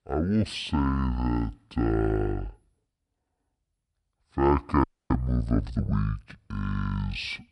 I will say that uh, fat guy move of the week is